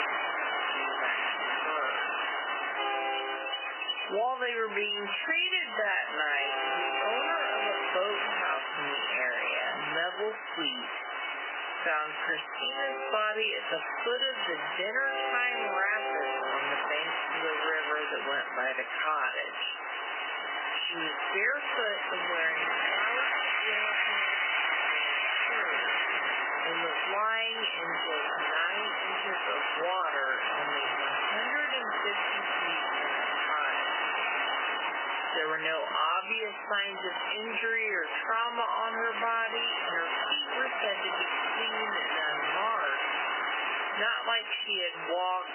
because he was actually burned. While they were being treated that night, the owner of a boathouse in the area, Meville Sweet, Found Christina's body at the foot of the dinner time rapids on the banks of the river that went by the cottage. She was barefoot and wearing flowered pajama pants and a man's shirt and was lying in just nine inches of water, only 150 feet from the cottage. There were no obvious signs of injury or trauma on her body, and her feet were said to be clean and unmarked, not like she had